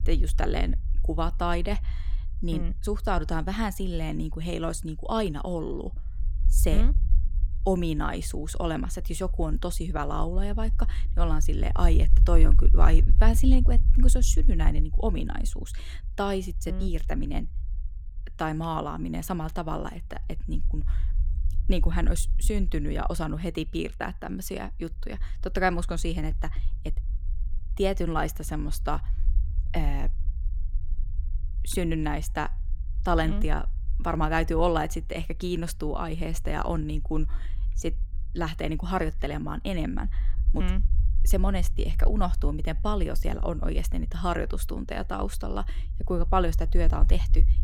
just tälleen kuvataide, niin mm. suhtaudutaan vähän silleen, niin kuin heillä olisi niin kuin aina ollut se mm. ominaisuus olemassa. Että jos joku on tosi hyvä laulaja vaikka, niin ollaan silleen, ai, että toi on ky- vai, vähän silleen, että se olisi synnynäinen ominaisuus. Tai sitten se mm. piirtäminen tai maalaaminen samalla tavalla, että, että niin, kuin, niin kuin hän olisi syntynyt ja osannut heti piirtää tämmöisiä juttuja. Totta kai mä uskon siihen, että, että Tietynlaista semmoista ää, synnynnäistä talenttia mm. varmaan täytyy olla, että sitten ehkä kiinnostuu aiheesta ja on niin kun, sit lähtee niin kun harjoittelemaan enemmän. Mutta mm. se monesti ehkä unohtuu, miten paljon siellä on oikeasti niitä harjoitustunteja taustalla ja kuinka paljon sitä työtä on tehty,